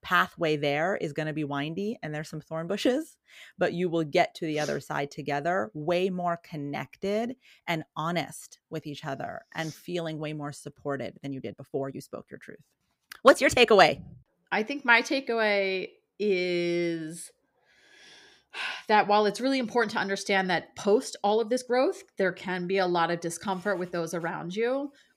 pathway there is going to be windy and there's some thorn bushes, but you will get to the other side together, way more connected and honest with each other and feeling way more supported than you did before you spoke your truth. What's your takeaway? I think my takeaway is. That while it's really important to understand that post all of this growth, there can be a lot of discomfort with those around you.